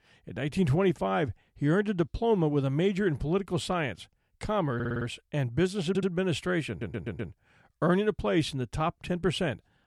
In 1925, he earned a diploma with a major in political science, commerce, and business administration, earning a place in the top